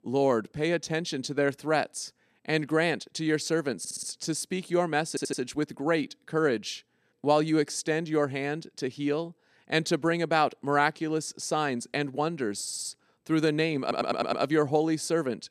Lord, pay attention to their threats. And grant to your servants to speak your message with great courage, while you extend your hand to heal and to bring about miraculous signs and wonders through the name of your holy servant,